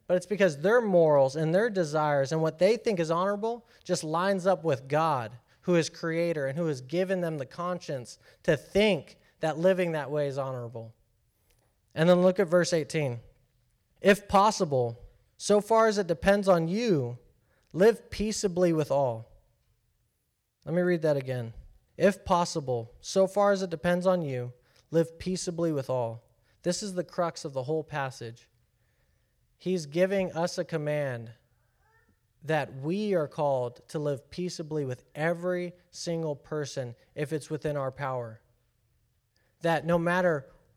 But it's because their morals and their desires and what they think is honorable just lines up with God, who is creator and who has given them the conscience to think that living that way is honorable. And then look at verse 18. If possible, so far as it depends on you, live peaceably with all. Let me read that again. If possible, so far as it depends on you, live peaceably with all. This is the crux of the whole passage. He's giving us a command that we are called to live peaceably with every single person if it's within our power. That no matter